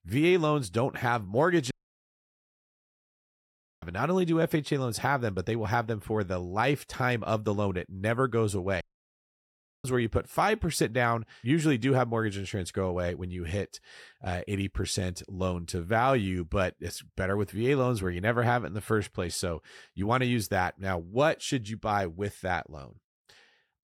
VA loans don't have mortgage have. And not only do FHA loans have them, but they will have them for the lifetime of the loan. It never goes away. loans where you put 5% down usually do have mortgage insurance go away when you hit uh, 80% loan to value, but it's better with. With VA loans where you never have it in the first place so you want to use that now what should you buy with that loan